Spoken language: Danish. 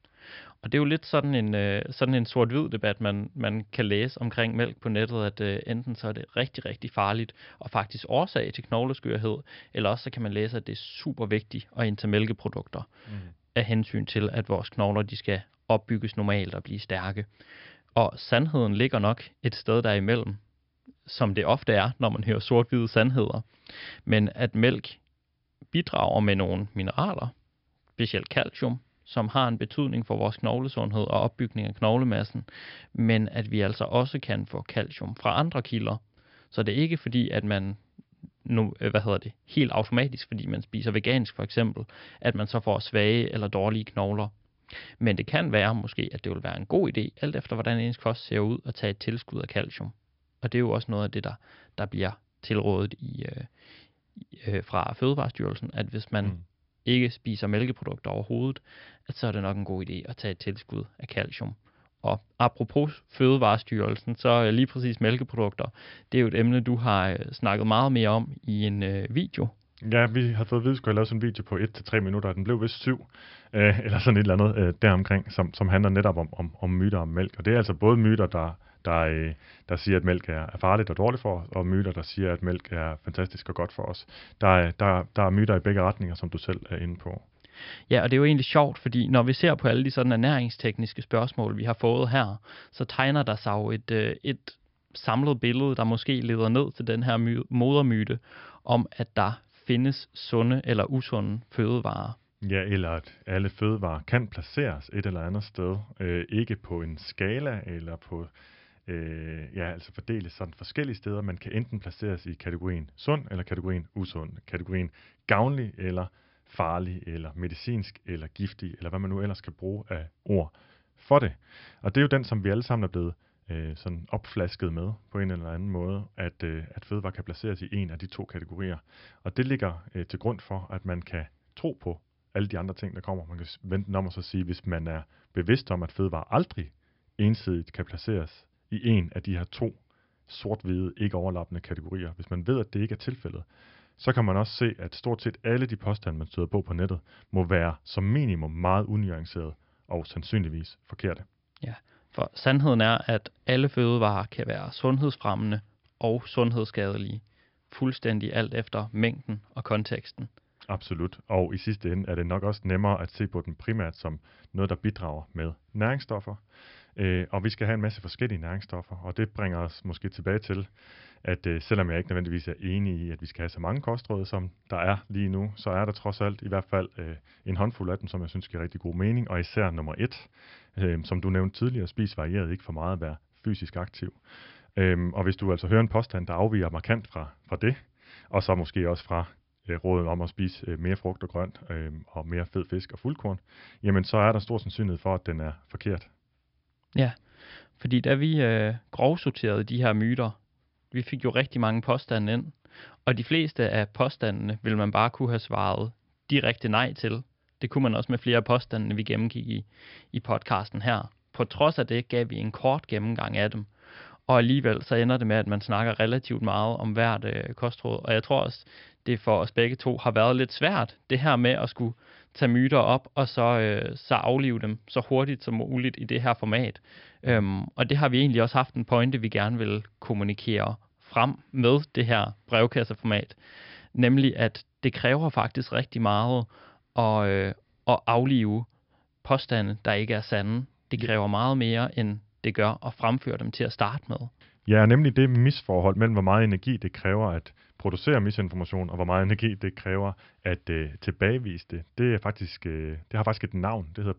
Og det er jo lidt sådan en, sådan en sort-hvid debat, man, man kan læse omkring mælk på nettet, at enten så er det rigtig, rigtig farligt og faktisk årsag til knogleskyrhed, eller også så kan man læse, at det er super vigtigt at indtage mælkeprodukter mm. af hensyn til, at vores knogler de skal opbygges normalt og bliver stærke. Og sandheden ligger nok et sted derimellem, som det ofte er, når man hører sort sandheder. Men at mælk bidrager med nogle mineraler, specielt kalcium, som har en betydning for vores knoglesundhed og opbygning af knoglemassen, men at vi altså også kan få kalcium fra andre kilder. Så det er ikke fordi, at man nu, hvad hedder det, helt automatisk, fordi man spiser vegansk for eksempel, at man så får svage eller dårlige knogler. Men det kan være måske at det vil være en god idé alt efter hvordan ens kost ser ud at tage et tilskud af kalcium. Og det er jo også noget af det der, der bliver tilrådet i, øh, øh, fra fødevarestyrelsen at hvis man hmm. ikke spiser mælkeprodukter overhovedet, så er det nok en god idé at tage et tilskud af kalcium. Og apropos fødevarestyrelsen, så er lige præcis mælkeprodukter, det er jo et emne du har snakket meget mere om i en øh, video. Ja, vi har fået vidst, at jeg at vi lavede sådan en video på et til tre minutter, den blev vist syv, øh, eller sådan et eller andet øh, deromkring, som, som handler netop om, om, om myter om mælk. Og det er altså både myter, der, der, der siger, at mælk er farligt og dårligt for os, og myter, der siger, at mælk er fantastisk og godt for os. Der, der, der er myter i begge retninger, som du selv er inde på. Ja, og det er jo egentlig sjovt, fordi når vi ser på alle de sådan ernæringstekniske spørgsmål, vi har fået her, så tegner der sig jo et, et samlet billede, der måske leder ned til den her my- modermyte om, at der findes sunde eller usunde fødevarer. Ja, eller at alle fødevarer kan placeres et eller andet sted, uh, ikke på en skala, eller på, uh, ja, altså fordeles sådan forskellige steder. Man kan enten placeres i kategorien sund, eller kategorien usund, kategorien gavnlig, eller farlig, eller medicinsk, eller giftig, eller hvad man nu ellers kan bruge af ord for det. Og det er jo den, som vi alle sammen er blevet sådan opflasket med på en eller anden måde, at, at fødevare kan placeres i en af de to kategorier. Og det ligger til grund for, at man kan tro på alle de andre ting, der kommer. Man kan vente om at så sige, hvis man er bevidst om, at fødevare aldrig ensidigt kan placeres i en af de her to sort-hvide, ikke overlappende kategorier, hvis man ved, at det ikke er tilfældet, så kan man også se, at stort set alle de påstande, man støder på på nettet, må være som minimum meget unødanseret og sandsynligvis forkerte. Ja. For sandheden er, at alle fødevarer kan være sundhedsfremmende og sundhedsskadelige, fuldstændig alt efter mængden og konteksten. Absolut. Og i sidste ende er det nok også nemmere at se på den primært som noget, der bidrager med næringsstoffer. Uh, og vi skal have en masse forskellige næringsstoffer, og det bringer os måske tilbage til, at uh, selvom jeg ikke nødvendigvis er enig i, at vi skal have så mange kostråd, som der er lige nu, så er der trods alt i hvert fald uh, en håndfuld af dem, som jeg synes giver rigtig god mening. Og især nummer et, uh, som du nævnte tidligere, spis varieret ikke for meget, at være fysisk aktiv. Uh, og hvis du altså hører en påstand, der afviger markant fra fra det, og så måske også fra uh, rådet om at spise uh, mere frugt og grønt, uh, og mere fed fisk og fuldkorn, jamen så er der stor sandsynlighed for, at den er forkert. Ja, fordi da vi øh, grovsorterede de her myter, vi fik jo rigtig mange påstande ind, og de fleste af påstandene ville man bare kunne have svaret direkte nej til. Det kunne man også med flere af påstandene, vi gennemgik i, i podcasten her. På trods af det, gav vi en kort gennemgang af dem. Og alligevel så ender det med, at man snakker relativt meget om hvert øh, kostråd. Og jeg tror også, det for os begge to har været lidt svært, det her med at skulle tage myter op, og så, øh, så aflive dem så hurtigt som muligt i det her format. Øhm, og det har vi egentlig også haft en pointe, vi gerne vil kommunikere frem med det her brevkasseformat. Nemlig, at det kræver faktisk rigtig meget at, øh, at aflive påstande, der ikke er sande. Det kræver meget mere end det gør at fremføre dem til at starte med. Ja, nemlig det misforhold mellem, hvor meget energi det kræver at producere misinformation, og hvor meget energi det kræver at øh, tilbagevise det, det, er faktisk, øh, det har faktisk et navn. Det hedder